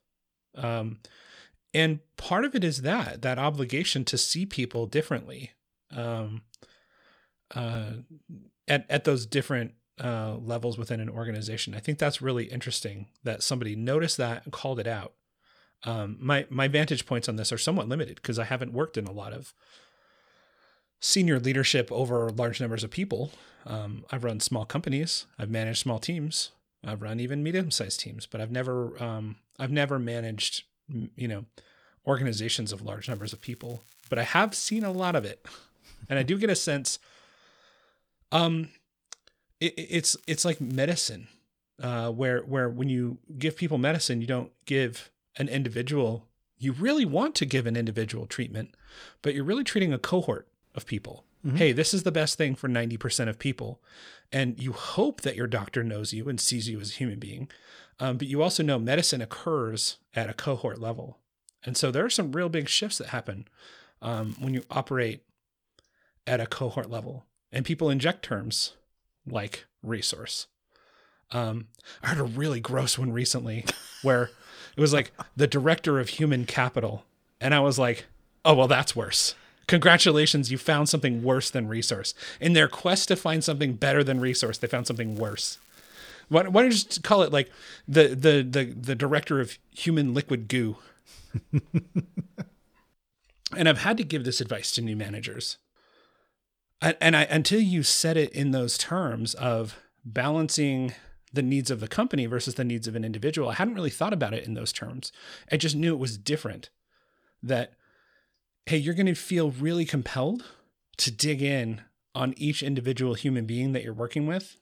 Um, and part of it is that that obligation to see people differently, um, uh, at, at those different uh, levels within an organization. I think that's really interesting that somebody noticed that and called it out. Um, my my vantage points on this are somewhat limited because I haven't worked in a lot of senior leadership over large numbers of people. Um, I've run small companies, I've managed small teams, I've run even medium sized teams, but I've never um, I've never managed you know organizations of large numbers of people but i have seen a lot of it and i do get a sense um it, it's it's like medicine uh where where when you give people medicine you don't give an individual you really want to give an individual treatment but you're really treating a cohort of people mm-hmm. hey this is the best thing for 90% of people and you hope that your doctor knows you and sees you as a human being um, but you also know medicine occurs at a cohort level. And so there are some real big shifts that happen um, when you operate at a cohort level. And people inject terms like resource. Um, I heard a really gross one recently where it was like the director of human capital. And I was like, oh, well, that's worse. Congratulations, you found something worse than resource. In their quest to find something better than resource, they found something worse. Why do not you just call it like the the the the director of human liquid goo? and I've had to give this advice to new managers. And I until you said it in those terms of balancing the needs of the company versus the needs of an individual, I hadn't really thought about it in those terms. I just knew it was different. That hey, you're going to feel really compelled to dig in on each individual human being that you're working with,